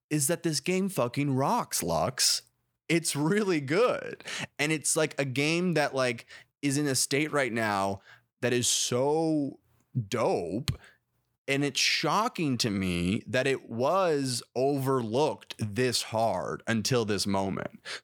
is that this game fucking rocks lux it's really good and it's like a game that like is in a state right now that is so dope and it's shocking to me that it was overlooked this hard until this moment.